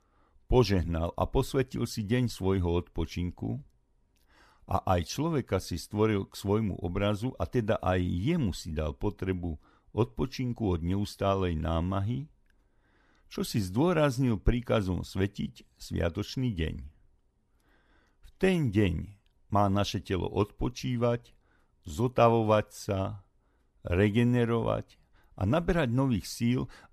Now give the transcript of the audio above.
Požehnal a posvetil si deň svojho odpočinku, a aj človeka si stvoril k svojmu obrazu a teda aj jemu si dal potrebu odpočinku od neustálej námahy, čo si zdôraznil príkazom svetiť sviatočný deň. V ten deň má naše telo odpočívať, zotavovať sa, regenerovať a naberať nových síl